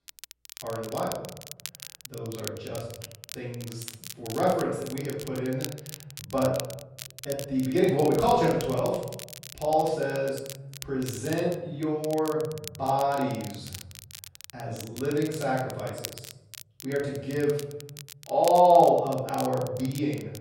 are in the Bible, those are just. Things for reference that we have put in, but at the beginning of what we call chapter 12, Paul says, Present your bodies as living sacrifices. We are to give all of our being